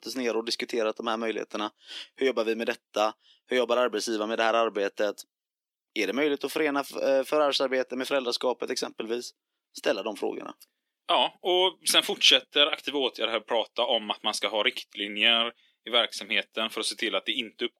oss ner och diskuterat de här möjligheterna? Hur jobbar vi med detta? Hur jobbar arbetsgivaren med det här arbetet? Är det möjligt att förena förvärvsarbete med föräldraskapet exempelvis? Ställa de frågorna. Ja, och sen fortsätter aktiva här prata om att man ska ha riktlinjer, verksamheten för att se till att det inte